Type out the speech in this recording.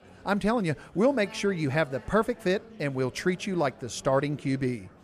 I'm telling you, we'll make sure you have the perfect fit, and we'll treat you like the starting QB.